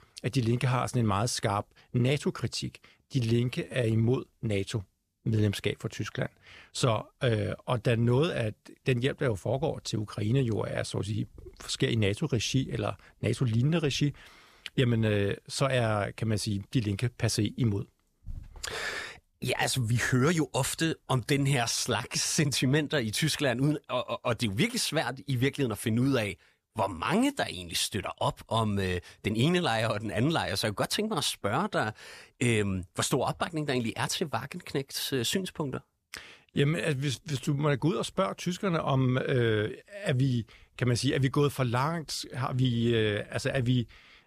at De Linke har sådan en meget skarp NATO-kritik. De Linke er imod NATO-medlemskab for Tyskland. Så, øh, og da noget af den hjælp, der jo foregår til Ukraine jo er, så at sige, i NATO-regi eller NATO-lignende regi, jamen, øh, så er, kan man sige, De Linke passer imod. Ja, altså vi hører jo ofte om den her slags sentimenter i Tyskland, og, og, og det er jo virkelig svært i virkeligheden at finde ud af, hvor mange der egentlig støtter op om øh, den ene lejr og den anden lejr. Så jeg kunne godt tænke mig at spørge dig, øh, hvor stor opbakning der egentlig er til Wackenknechts øh, synspunkter. Jamen, altså, hvis, hvis du måtte gå ud og spørge tyskerne om, øh, er vi, kan man sige, er vi gået for langt? Har vi... Øh, altså er vi... Øh,